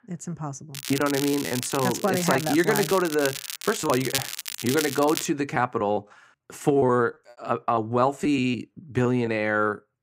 it's impossible, you know what I mean, and so That's why they it's have like that you're flag. gonna go to the first of all you You're going to go to the capital for a, a wealthy billionaire